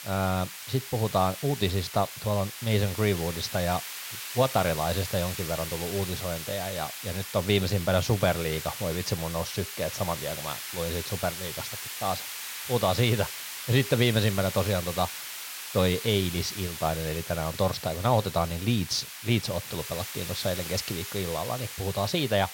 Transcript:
Sitten puhutaan uutisista tuolla Mason Greenwoodista ja kuatarilaisista jonkin verran tullut uutisointeja ja, ja, nyt on viimeisimpänä Superliiga. Voi vitsi mun nousi sykkeet saman tien, kun mä luin siitä Superliigastakin taas. Puhutaan siitä. Ja sitten viimeisimpänä tosiaan tota, toi eilisiltainen, eli tänään on torstai, kun nauhoitetaan, niin Leeds, Leeds-ottelu pelattiin tuossa eilen keskiviikkoillalla, niin puhutaan siitä. Ja